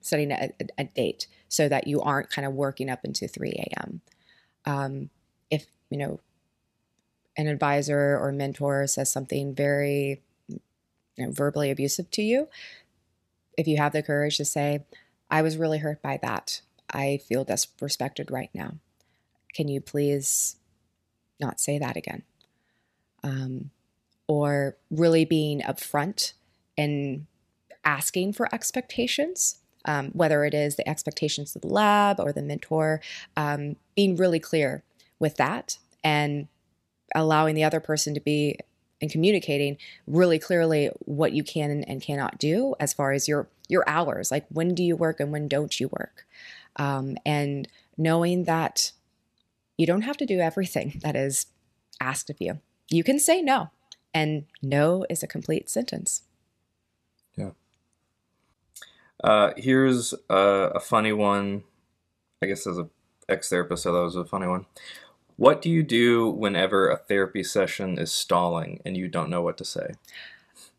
setting a, a, a date so that you aren't kind of working up into 3 a.m. Um, if, you know, an advisor or mentor says something very you know, verbally abusive to you, if you have the courage to say, I was really hurt by that, I feel disrespected right now. Can you please not say that again? Um, or really being upfront and asking for expectations, um, whether it is the expectations of the lab or the mentor, um, being really clear with that and allowing the other person to be and communicating really clearly what you can and cannot do as far as your your hours, like when do you work and when don't you work? Um, and knowing that, you don't have to do everything that is asked of you you can say no and no is a complete sentence yeah uh, here's a, a funny one i guess as an ex-therapist so that was a funny one what do you do whenever a therapy session is stalling and you don't know what to say